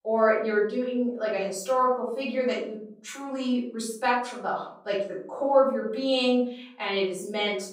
or you're doing like a historical figure that you truly respect from the like the core of your being and it is meant